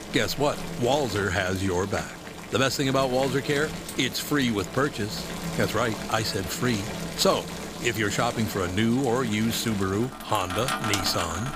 Guess what? Walzer has your back. The best thing about Walzer Care, it's free with purchase. That's right, I said free. So if you're shopping for a new or used Subaru, Honda, Nissan,